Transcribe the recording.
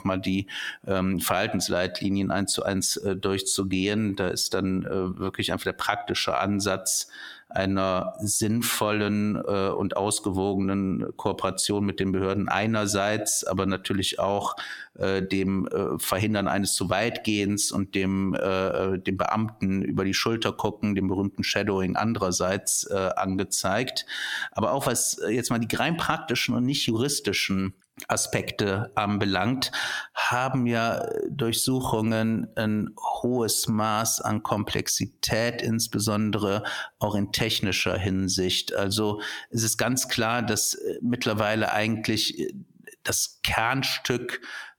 die ähm, Verhaltensleitlinien eins zu eins äh, durchzugehen. Da ist dann äh, wirklich einfach der praktische Ansatz einer sinnvollen äh, und ausgewogenen Kooperation mit den Behörden einerseits, aber natürlich auch äh, dem äh, Verhindern eines zu weitgehens und dem, äh, dem Beamten über die Schulter gucken, dem berühmten Shadowing andererseits äh, angezeigt. Aber auch was jetzt mal die rein praktischen und nicht juristischen Aspekte anbelangt, haben ja Durchsuchungen ein hohes Maß an Komplexität, insbesondere auch in technischer Hinsicht. Also es ist ganz klar, dass mittlerweile eigentlich das Kernstück,